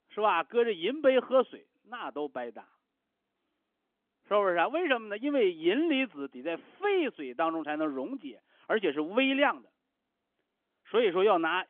是吧？搁着银杯喝水那都白搭。是不是啊？为什么呢？因为银离子得在沸水当中才能溶解，而且是微量的，所以说要拿